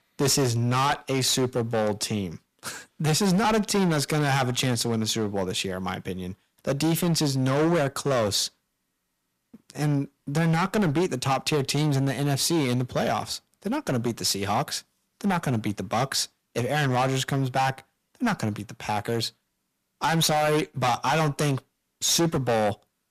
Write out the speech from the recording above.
This is not a Super Bowl team. This is not a team that's going to have a chance to win the Super Bowl this year in my opinion. The defense is nowhere close and they're not going to beat the top-tier teams in the NFC in the playoffs. They're not going to beat the Seahawks, they're not going to beat the Bucks, if Aaron Rodgers comes back, they're not going to beat the Packers. I'm sorry, but I don't think Super Bowl